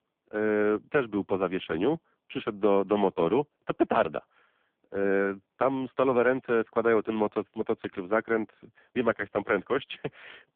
e, też był po zawieszeniu przyszedł do, do motoru. To petarda. E, tam stalowe ręce składają ten motoc- motocykl w zakręt. Wiem jaka jest tam prędkość.